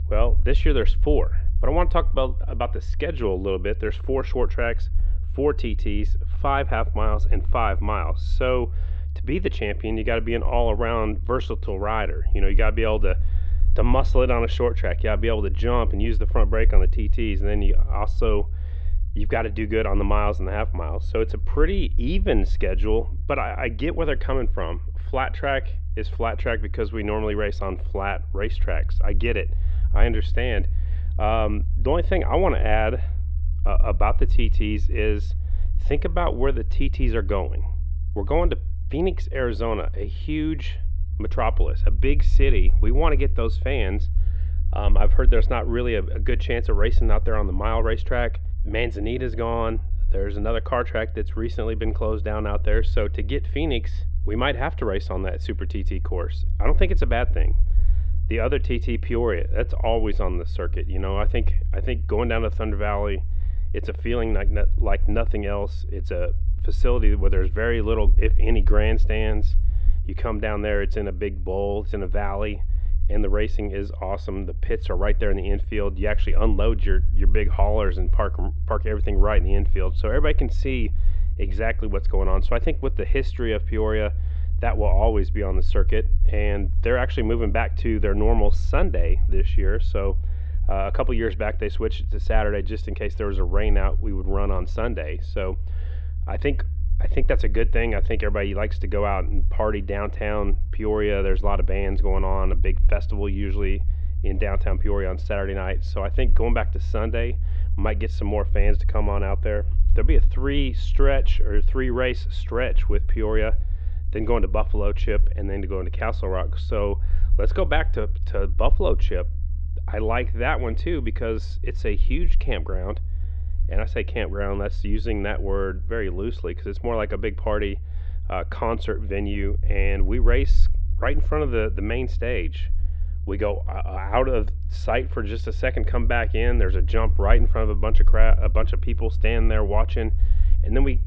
Well, this year there's four. But I want to talk about about the schedule a little bit. There's four short tracks, four TTS, five half miles, and five miles. So to be the champion, you got to be an all-around versatile rider. You know, you got to be able to to muscle it on a short track. You got to be able to jump and use the front brake on the TTS, and then you also you've got to do good on the miles and the half miles so it's a pretty even schedule but I, I get where they're coming from flat track is flat track because we normally race on flat race tracks i get it i understand um the only thing i want to add uh, about the tts is think about where the tts are going we're going to phoenix arizona a huge metropolis a big city we want to get those fans um, I've heard there's not really a, a good chance of racing out there on the mile racetrack. Manzanita's gone. There's another car track that's recently been closed down out there. So to get Phoenix, we might have to race on that Super TT course. I don't think it's a bad thing. The other TT Peoria, that's always on the circuit. You know, I think I think going down to Thunder Valley, it's a feeling like, no, like nothing else. It's a facility where there's very little, if any, grandstands. You come down there, it's in a big bowl. It's in a valley and the racing is awesome. The pits are right there in the infield. You actually unload your your big haulers and park park everything right in the infield so everybody can see exactly what's going on. So I think with the history of Peoria, that will always be on the circuit and they're actually moving back to their normal Sunday this year. So uh, a couple years back they switched to Saturday just in case there was a rain out, we would run on Sunday. So I think I think that's a good thing. I think everybody likes to go out and party downtown Peoria. There's a lot of bands going on, a big festival usually in downtown Peoria on Saturday night. So I think going back to Sunday might get some more fans to come on out there. There'll be a three-stretch or three-race stretch with Peoria, then going to Buffalo Chip and then to go into Castle Rock. So let's go back to, to Buffalo Chip. I like that one too because it's a huge campground. And I say campground. That's using that word very loosely, because it's more like a big party, uh, concert venue. And we race right in front of the the main stage. We go out of sight for just a second, come back in. There's a jump right in front of a bunch of cra- a bunch of people stand there watching, and then we